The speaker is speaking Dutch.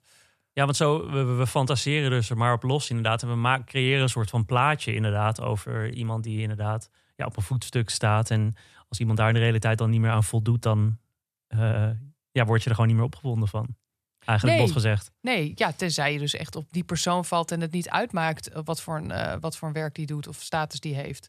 Ja, ja want zo we, we fantaseren dus er maar op los inderdaad en we maken creëren een soort van plaatje inderdaad over iemand die inderdaad ja op een voetstuk staat en als iemand daar in de realiteit dan niet meer aan voldoet, dan. Uh, ja, word je er gewoon niet meer opgewonden van. Eigenlijk, nee. Bot gezegd Nee, ja. Tenzij je dus echt op die persoon valt. en het niet uitmaakt. wat voor, een, uh, wat voor een werk die doet, of status die heeft.